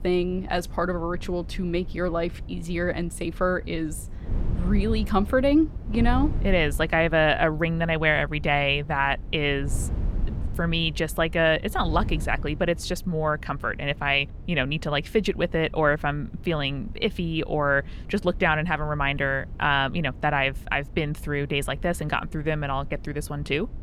thing as part of a ritual to make your life easier and safer is really comforting, you know? It is. Like, I have a, a ring that I wear every day that is for me just like a it's not luck exactly but it's just more comfort and if i you know need to like fidget with it or if i'm feeling iffy or just look down and have a reminder um you know that i've i've been through days like this and gotten through them and i'll get through this one too